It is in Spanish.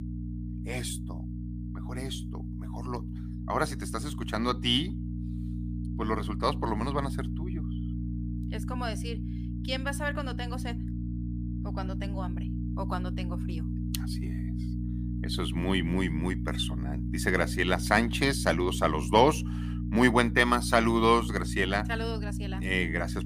esto, mejor esto, mejor lo. Ahora, si te estás escuchando a ti, pues los resultados por lo menos van a ser tuyos. Es como decir, ¿quién va a saber cuando tengo sed? o cuando tengo hambre, o cuando tengo frío. Así es. Eso es muy, muy, muy personal. Dice Graciela Sánchez, saludos a los dos. Muy buen tema. Saludos, Graciela. Saludos, Graciela. Eh, gracias